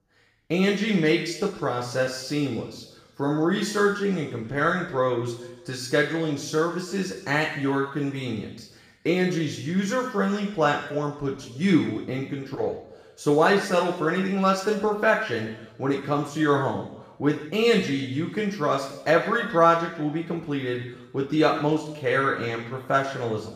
Angie makes the process seamless from researching and comparing pros to scheduling services at your convenience. Angie's user friendly platform puts you in control. So, why settle for anything less than perfection when it comes to your home? With Angie, you can trust every project will be completed with the utmost care and professionalism.